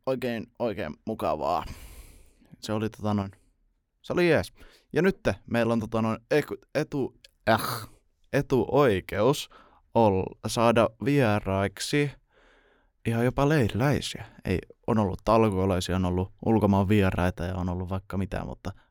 oikein, oikein mukavaa. Se oli, tota noin, se oli yes. Ja nyt meillä on, tota noin, etu, äh, etuoikeus ol, saada vieraiksi ihan jopa leiriläisiä. Ei, on ollut talkuolaisia, on ollut ulkomaan vieraita ja on ollut vaikka mitä, mutta